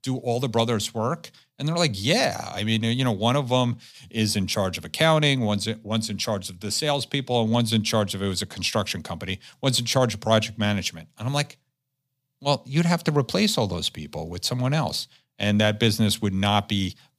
do all the brothers work?" And they're like, "Yeah." I mean, you know, one of them is in charge of accounting, one's one's in charge of the salespeople, and one's in charge of it was a construction company, one's in charge of project management. And I'm like, "Well, you'd have to replace all those people with someone else, and that business would not be